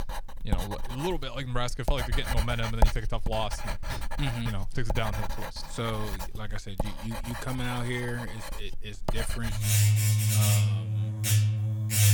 you know, a little bit like Nebraska. Felt like they're getting momentum, and then you take a tough loss, and then mm-hmm. you know, it takes a downhill twist. So, like I said, you you, you coming out here is it, it's different. Um,